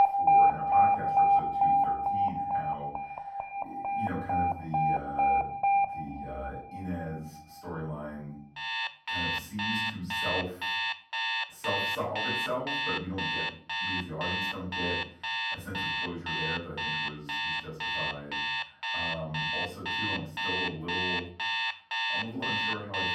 for in our podcast for episode two thirteen how, you know, kind of the uh, the uh, Inez storyline kind of seems to self self solve itself, but we don't get we as the audience don't get a sense of closure there that I think was was justified. Um, also, too, I'm still a little, I'm a little unsure how I